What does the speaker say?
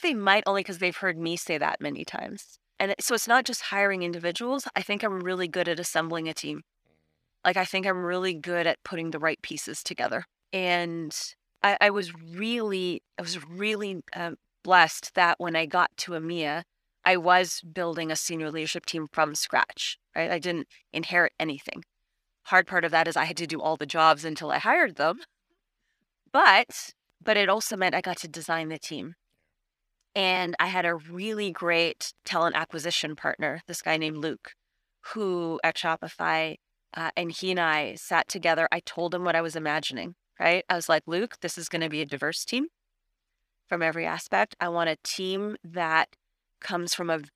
they might only because they've heard me say that many times. And so it's not just hiring individuals. I think I'm really good at assembling a team. Like I think I'm really good at putting the right pieces together. And I, I was really, I was really uh, blessed that when I got to Amia, I was building a senior leadership team from scratch. Right, I didn't inherit anything. Hard part of that is I had to do all the jobs until I hired them. But but it also meant I got to design the team and i had a really great talent acquisition partner this guy named luke who at shopify uh, and he and i sat together i told him what i was imagining right i was like luke this is going to be a diverse team from every aspect i want a team that comes from a,